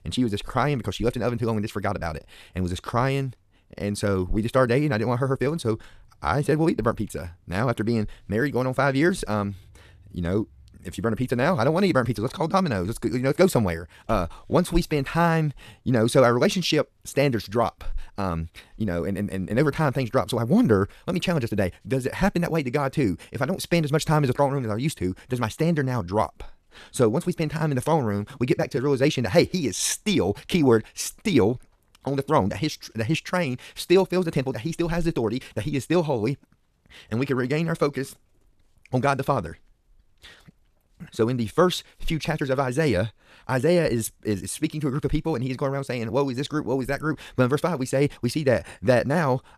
and she was just crying because she left it in the oven too long and just forgot about it and was just crying. And so we just started dating. I didn't want to hurt her feelings, so. I said we'll eat the burnt pizza. Now, after being married going on five years, um, you know, if you burn a pizza now, I don't want to eat burnt pizza. Let's call Domino's. let you know, let's go somewhere. Uh, once we spend time, you know, so our relationship standards drop. Um, you know, and and, and and over time things drop. So I wonder, let me challenge us today. Does it happen that way to God too? If I don't spend as much time in the throne room as I used to, does my standard now drop? So once we spend time in the throne room, we get back to a realization that, hey, he is still, keyword still, on the throne. That his, tr- that his train still fills the temple. That he still has the authority. That he is still holy. And we can regain our focus on God the Father. So in the first few chapters of Isaiah, Isaiah is, is, is speaking to a group of people and he is going around saying, Woe is this group, woe is that group. But in verse 5, we say, we see that that now